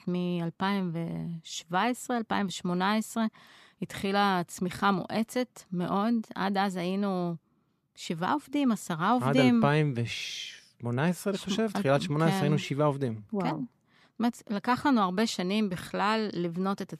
מ-2017, 2018, התחילה צמיחה מואצת מאוד. עד אז היינו שבעה עובדים, עשרה עובדים. עד 2018, אני חושבת. על... תחילת 2018 כן. היינו שבעה עובדים. וואו. כן, וואו. זאת אומרת, לקח לנו הרבה שנים בכלל לבנות את